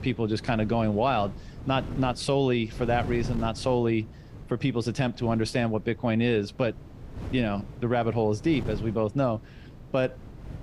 people just kind of going wild not not solely for that reason not solely for people's attempt to understand what bitcoin is but you know the rabbit hole is deep as we both know but